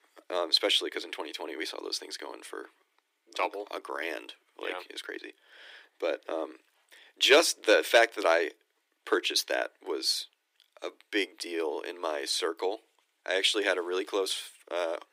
especially cuz in 2020 we saw those things going for double like a grand. Like yeah. it was crazy. But um just the fact that I purchased that was a big deal in my circle. I actually had a really close uh,